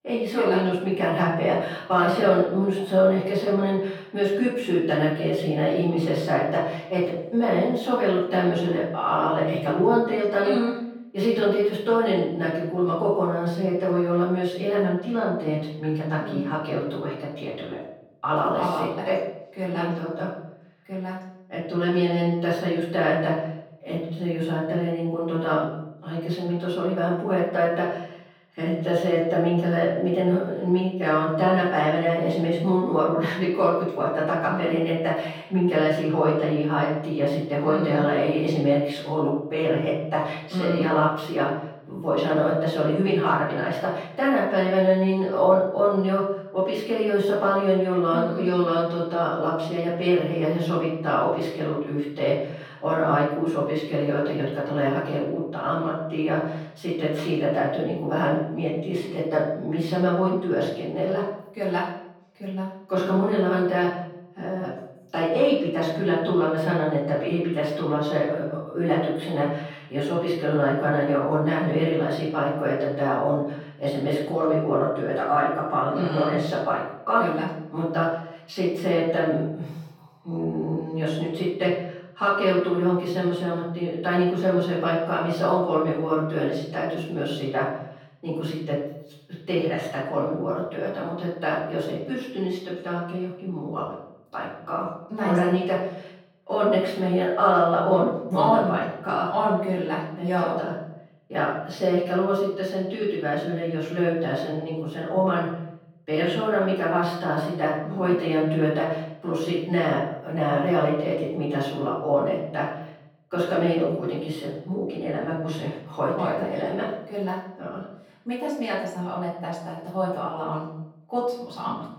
Ei se Kyllä. ole minusta mikään häpeä, vaan Ei. se on, se on ehkä semmoinen myös kypsyyttä näkee siinä ihmisessä, että, että mä en sovellu tämmöiselle alalle ehkä luonteeltani. Mm. Ja sitten on tietysti toinen näkökulma kokonaan se, että voi olla myös elämän tilanteet, minkä takia mm. hakeutuu ehkä tietylle alalle, alalle. sitten. Kyllä. Niin tuota, Kyllä. Että tulee mieleen tässä just tämä, että, että jos ajattelee, niin tuota, aikaisemmin tuossa oli vähän puhetta, että, että se, että minkälä, miten, mikä on tänä päivänä, esimerkiksi mun nuoruuden yli 30 vuotta takaperin, mm-hmm. että minkälaisia hoitajia haettiin ja sitten hoitajalla mm-hmm. ei esimerkiksi ollut perhettä se, mm-hmm. ja lapsia. Voi sanoa, että se oli hyvin harvinaista. Tänä päivänä niin on, on jo opiskelijoissa paljon, joilla on, mm. jolla on tota lapsia ja perhejä, ja se sovittaa opiskelut yhteen. On aikuusopiskelijoita, jotka tulee hakemaan uutta ammattia. Sitten siitä täytyy niinku vähän miettiä, sit, että missä mä voin työskennellä. Kyllä, kyllä. Koska monillahan tämä... Tai ei pitäisi kyllä tulla, mä sanon, että ei pitäisi tulla se ylätyksenä, jos opiskelun aikana jo on nähnyt erilaisia paikkoja, että tämä on esimerkiksi kolmivuorotyötä aika paljon mm-hmm. monessa paikkaa. Kyllä. Mutta sitten se, että jos nyt sitten hakeutuu johonkin semmoiseen ammattiin tai niin kuin semmoiseen paikkaan, missä on kolmivuorotyö, niin sitten täytyisi myös sitä, niin kuin sitten tehdä sitä kolmivuorotyötä. Mutta että jos ei pysty, niin sitten pitää hakea johonkin muualle. Paikkaa. Näin Onhan se. niitä, onneksi meidän alalla on monta on, paikkaa. On, kyllä. Et Joo. Tota, ja se ehkä luo sitten sen tyytyväisyyden, jos löytää sen, niin sen oman persoonan, mikä vastaa sitä hoitajan työtä, plus nämä realiteetit, mitä sulla on. Että, koska meillä on kuitenkin se muukin elämä kuin se hoitajan, hoitajan. elämä. Kyllä. No. Mitäs mieltä sä olet tästä, että hoitoala on